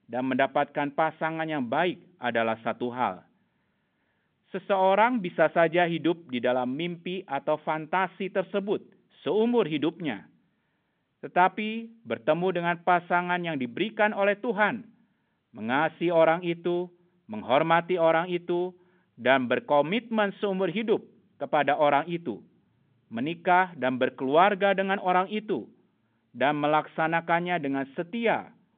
dan mendapatkan pasangan yang baik adalah satu hal. Seseorang bisa saja hidup di dalam mimpi atau fantasi tersebut seumur hidupnya, tetapi bertemu dengan pasangan yang diberikan oleh Tuhan, mengasihi orang itu, menghormati orang itu. Dan berkomitmen seumur hidup kepada orang itu, menikah dan berkeluarga dengan orang itu, dan melaksanakannya dengan setia,